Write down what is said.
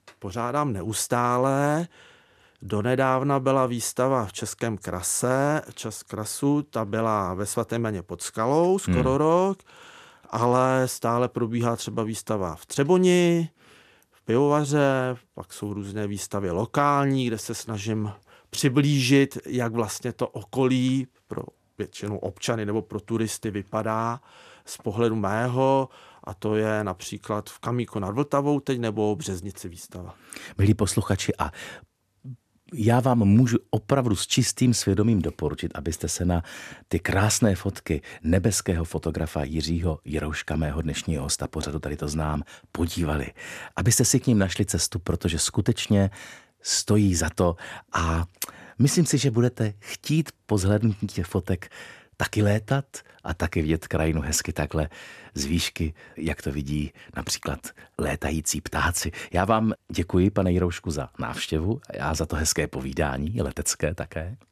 pořádám Neustále. Donedávna byla výstava v českém Krase, čas krasu, ta byla ve svatém pod skalou skoro hmm. rok, ale stále probíhá třeba výstava v Třeboni, v Pivovaře, pak jsou různé výstavy lokální, kde se snažím přiblížit, jak vlastně to okolí pro většinu občany nebo pro turisty vypadá z pohledu mého a to je například v kamíku nad Vltavou teď nebo v Březnici výstava. Milí posluchači a... Já vám můžu opravdu s čistým svědomím doporučit, abyste se na ty krásné fotky nebeského fotografa Jiřího Jirouška, mého dnešního hosta, pořadu tady to znám, podívali. Abyste si k ním našli cestu, protože skutečně stojí za to a myslím si, že budete chtít pozhlednout těch fotek taky létat a taky vidět krajinu hezky takhle z výšky, jak to vidí například létající ptáci. Já vám děkuji, pane Jiroušku, za návštěvu a já za to hezké povídání, letecké také.